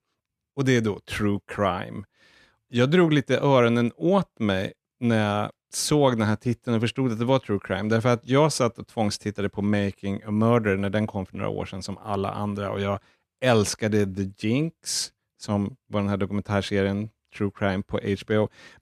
Och Det är då true crime. Jag drog lite öronen åt mig när jag såg den här titeln och förstod att det var true crime. Därför att Jag satt och tvångstittade på Making a Murder när den kom för några år sedan, som alla andra. Och Jag älskade The Jinx, som var den här dokumentärserien true crime på HBO.